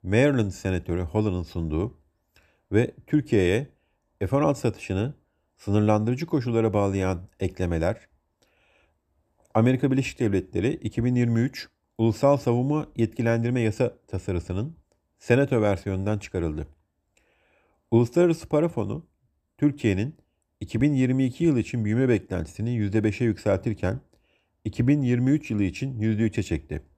Maryland senatörü Holland'ın sunduğu ve Türkiye'ye F-16 satışını sınırlandırıcı koşullara bağlayan eklemeler Amerika Birleşik Devletleri 2023 Ulusal Savunma Yetkilendirme Yasa Tasarısının Senato versiyonundan çıkarıldı. Uluslararası Para Fonu Türkiye'nin 2022 yılı için büyüme beklentisini %5'e yükseltirken 2023 yılı için %3'e çekti.